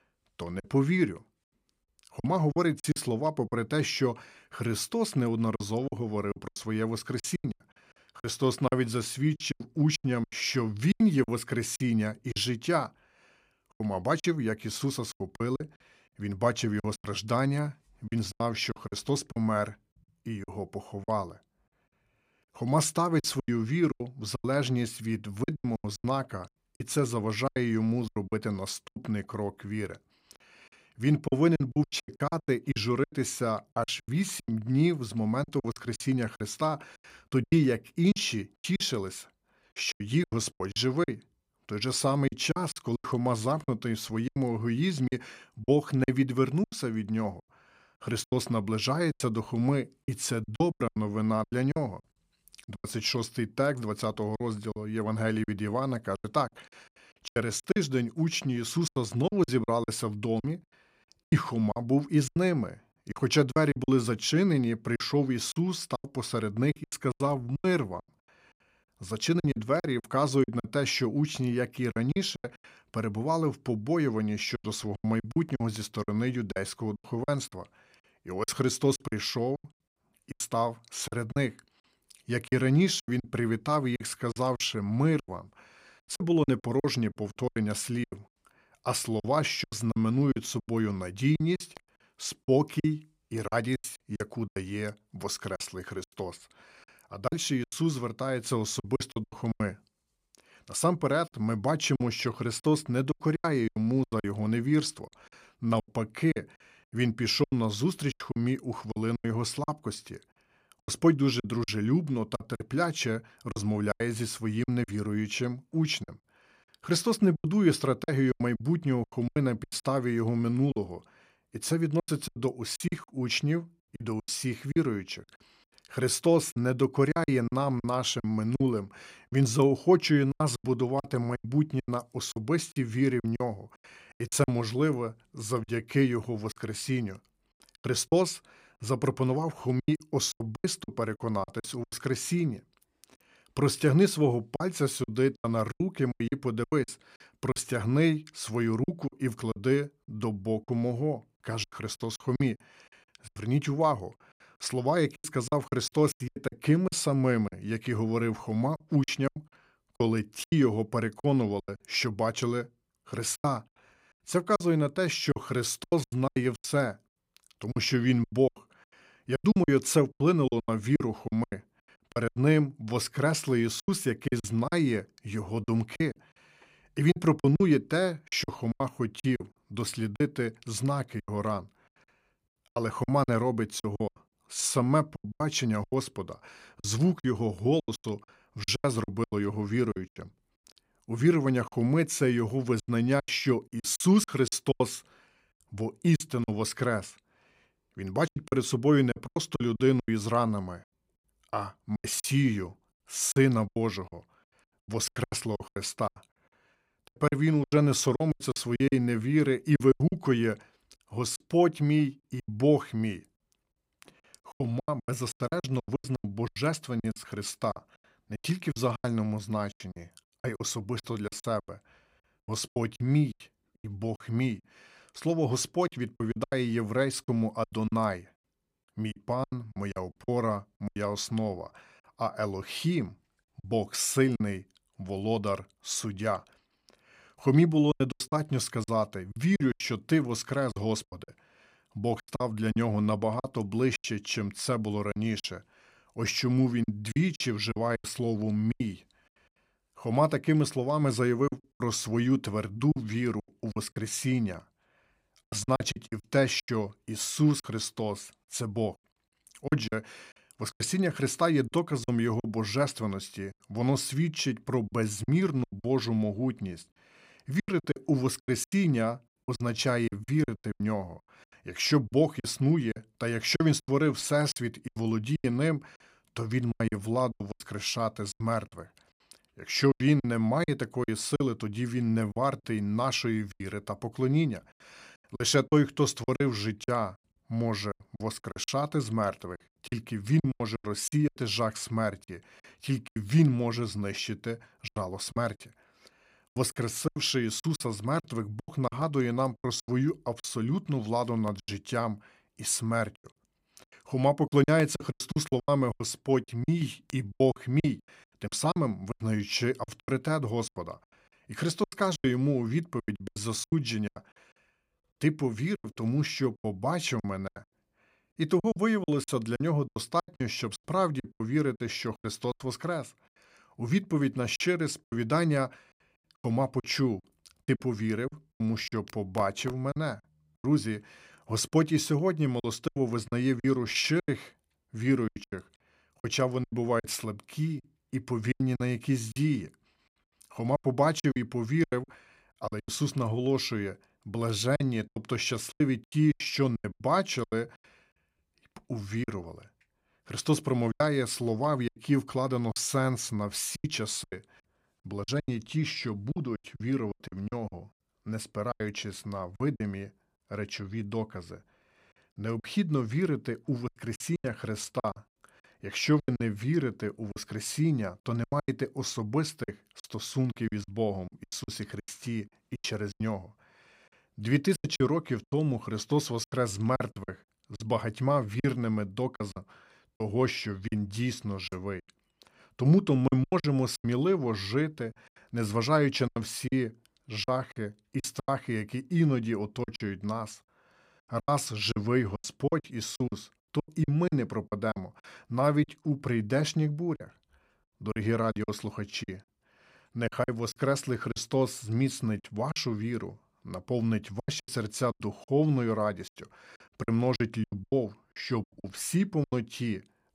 То не повірю. Хома говорить ці слова попри те, що Христос неодноразово говорив про своє Воскресіння, Христос навіть засвідчив учням, що Він є Воскресіння і життя. Хома бачив, як Ісуса схопили, Він бачив Його страждання, він знав, що Христос помер і Його поховали. Хома ставить свою віру в залежність від видимого знака, і це заважає йому зробити наступний крок віри. Він повинен був чекати і журитися аж вісім днів з моменту Воскресіння Христа, тоді як інші тішилися, що їх Господь живий. В той же самий час, коли Хома, замкнутий в своєму егоїзмі, Бог не відвернувся від нього. Христос наближається до Хоми, і це добра новина для нього. 26 й текст 20-го розділу Євангелії від Івана каже так: Через тиждень учні Ісуса знову зібралися в домі. І Хома був із ними, і хоча двері були зачинені, прийшов Ісус, став посеред них і сказав мир вам. Зачинені двері вказують на те, що учні, як і раніше, перебували в побоюванні щодо свого майбутнього зі сторони юдейського духовенства. І ось Христос прийшов і став серед них, як і раніше, Він привітав їх, сказавши, мир вам. Це було непорожнє повторення слів. А слова, що знаменують собою надійність, спокій і радість, яку дає Воскреслий Христос. А далі Ісус звертається особисто до Хоми. Насамперед, ми бачимо, що Христос не докоряє йому за його невірство. Навпаки, Він пішов назустріч Хомі у хвилину його слабкості. Господь дуже дружелюбно та терпляче розмовляє зі своїм невіруючим учнем. Христос не будує стратегію майбутнього Хуми на підставі Його минулого, і це відноситься до усіх учнів і до усіх віруючих. Христос не докоряє нам нашим минулим, Він заохочує нас будувати майбутнє на особистій вірі в нього, і це можливо завдяки Його Воскресінню. Христос запропонував Хумі особисто переконатись у Воскресінні. Простягни свого пальця сюди та на руки мої, подивись простягни свою руку і вклади до боку мого, каже Христос Хомі. Зверніть увагу, слова, які сказав Христос, є такими самими, які говорив Хома учням, коли ті його переконували, що бачили Христа. Це вказує на те, що Христос знає все, тому що Він Бог. Я думаю, це вплинуло на віру Хоми. Перед Ним Воскресли Ісус, який знає Його думки, і Він пропонує те, що Хома хотів дослідити знаки Його ран. Але Хома не робить цього. Саме побачення Господа, звук Його голосу вже зробило Його віруючим. Увірування Хоми це його визнання, що Ісус Христос воістину воскрес. Він бачить перед собою не просто людину із ранами. А Месію, Сина Божого, Воскреслого Христа. Тепер він уже не соромиться своєї невіри і вигукує: Господь мій і Бог мій. Хома беззастережно визнав божественність Христа не тільки в загальному значенні, а й особисто для себе. Господь мій і Бог мій. Слово Господь відповідає єврейському Адонай. Мій Пан, моя опора, моя основа, а Елохім Бог сильний, володар, суддя. Хомі було недостатньо сказати: вірю, що Ти воскрес, Господи, Бог став для нього набагато ближче, чим це було раніше, ось чому Він двічі вживає слово мій. Хома такими словами заявив про свою тверду віру у Воскресіння, а значить, і в те, що Ісус Христос. Це Бог. Отже, Воскресіння Христа є доказом Його Божественності, воно свідчить про безмірну Божу могутність. Вірити у Воскресіння означає вірити в нього. Якщо Бог існує, та якщо Він створив Всесвіт і володіє ним, то Він має владу воскрешати з мертвих. Якщо Він не має такої сили, тоді Він не вартий нашої віри та поклоніння. Лише той, хто створив життя. Може воскрешати з мертвих, тільки Він може розсіяти жах смерті, тільки Він може знищити жало смерті. Воскресивши Ісуса з мертвих, Бог нагадує нам про свою абсолютну владу над життям і смертю. Хума поклоняється Христу словами Господь мій і Бог мій, тим самим визнаючи авторитет Господа. І Христос каже йому у відповідь без засудження. Ти повірив, тому що побачив мене, і того виявилося для нього достатньо, щоб справді повірити, що Христос Воскрес. У відповідь на щире сповідання, Хома почув, ти повірив, тому що побачив мене. Друзі, Господь і сьогодні милостиво визнає віру щирих віруючих, хоча вони бувають слабкі і повільні на якісь дії. Хома побачив і повірив. Але Ісус наголошує блаженні, тобто щасливі ті, що не бачили, б увірували. Христос промовляє слова, в які вкладено сенс на всі часи, блаженні ті, що будуть вірувати в нього, не спираючись на видимі речові докази, необхідно вірити у Воскресіння Христа. Якщо ви не вірите у Воскресіння, то не маєте особистих стосунків із Богом Ісусі Христі і через Нього. Дві тисячі років тому Христос воскрес з мертвих з багатьма вірними доказами того, що Він дійсно живий. Тому ми можемо сміливо жити, незважаючи на всі жахи і страхи, які іноді оточують нас. Раз живий Господь Ісус! То і ми не пропадемо, навіть у прийдешніх бурях. Дорогі радіослухачі, нехай Воскреслий Христос зміцнить вашу віру, наповнить ваші серця духовною радістю, примножить любов, щоб у всій повноті